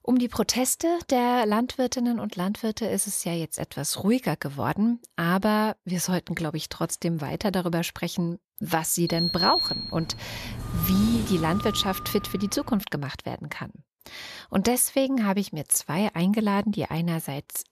Um die Proteste der Landwirtinnen und Landwirte ist es ja jetzt etwas ruhiger geworden, aber wir sollten, glaube ich, trotzdem weiter darüber sprechen, was sie denn brauchen und wie die Landwirtschaft fit für die Zukunft gemacht werden kann. Und deswegen habe ich mir zwei eingeladen, die einerseits